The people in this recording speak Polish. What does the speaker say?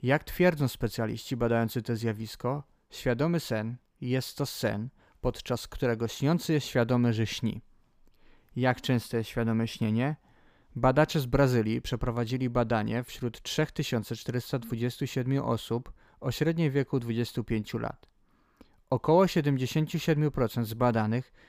Jak twierdzą specjaliści badający to zjawisko, świadomy sen jest to sen, podczas którego śniący jest świadomy, że śni. Jak częste jest świadome śnienie? Badacze z Brazylii przeprowadzili badanie wśród 3427 osób o średnim wieku 25 lat. Około 77% z badanych